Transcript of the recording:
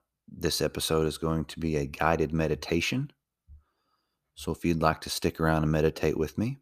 this episode is going to be a guided meditation so if you'd like to stick around and meditate with me